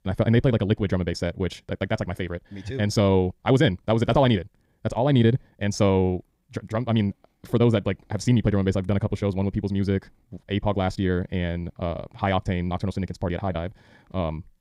and i felt and they played like a liquid drum and bass set which that like that's like my favorite me too and so i was in that was it that's all i needed that's all i needed and so dr- drum i mean for those that like have seen me play drum and bass i've done a couple shows one with people's music apog last year and uh high octane nocturnal syndicate's party at high dive um